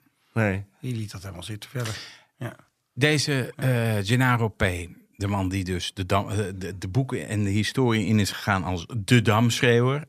Nee. Die liet dat helemaal zitten verder. Deze Gennaro P., de man die dus de boeken en de historie in is gegaan als de damschreeuwer.